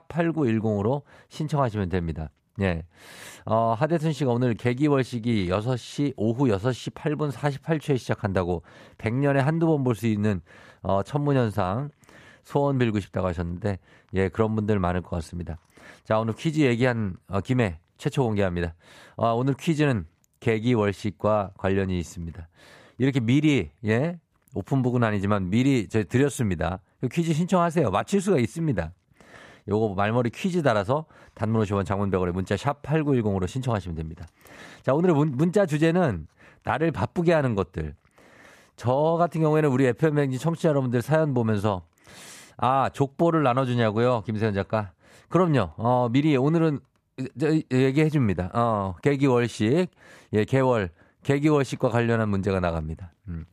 8910으로 신청하시면 됩니다. 네. 예. 어, 하대순 씨가 오늘 개기월식이 6시 오후 6시 8분 48초에 시작한다고 100년에 한두 번볼수 있는 어 천문 현상 소원 빌고 싶다고 하셨는데 예, 그런 분들 많을 것 같습니다. 자, 오늘 퀴즈 얘기한 김에 최초 공개합니다. 어, 오늘 퀴즈는 개기월식과 관련이 있습니다. 이렇게 미리 예, 오픈북은 아니지만 미리 저 드렸습니다. 퀴즈 신청하세요. 맞출 수가 있습니다. 요거, 말머리 퀴즈 달아서, 단문호시원 장문백월의 문자 샵8910으로 신청하시면 됩니다. 자, 오늘 문, 자 주제는, 나를 바쁘게 하는 것들. 저 같은 경우에는, 우리 FM행지 청취자 여러분들 사연 보면서, 아, 족보를 나눠주냐고요? 김세현 작가. 그럼요. 어, 미리, 오늘은, 얘기해 줍니다. 어, 개기월식. 예, 개월. 개기월식과 관련한 문제가 나갑니다.